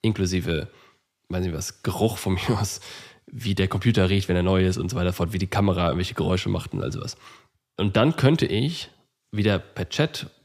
inklusive, weiß nicht was, Geruch von mir aus, wie der Computer riecht, wenn er neu ist und so weiter fort, wie die Kamera welche Geräusche macht und all sowas. Und dann könnte ich wieder per Chat,